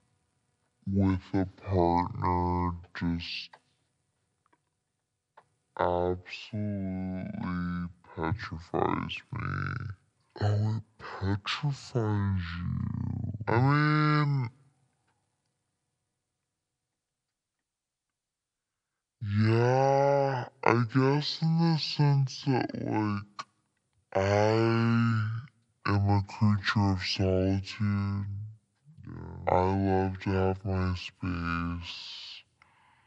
with a partner just absolutely petrifies me. Oh, it petrifies you. I mean, yeah, I guess in the sense that like I am a creature of solitude. Yeah. I love to have my space